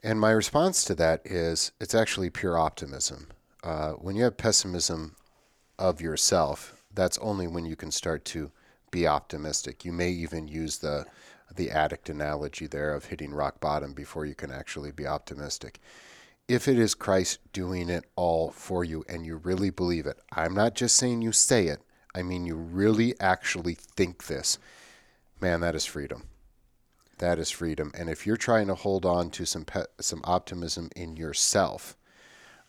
And my response to that is it's actually pure optimism. Uh, when you have pessimism of yourself, that's only when you can start to be optimistic. You may even use the the addict analogy there of hitting rock bottom before you can actually be optimistic. If it is Christ doing it all for you, and you really believe it, I'm not just saying you say it. I mean you really actually think this. Man, that is freedom. That is freedom. And if you're trying to hold on to some pe- some optimism in yourself,